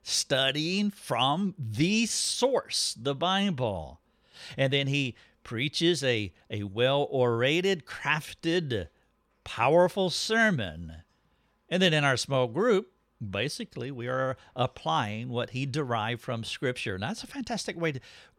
studying from the source, the Bible. And then he, Preaches a, a well orated, crafted, powerful sermon. And then in our small group, basically, we are applying what he derived from Scripture. Now, that's a fantastic way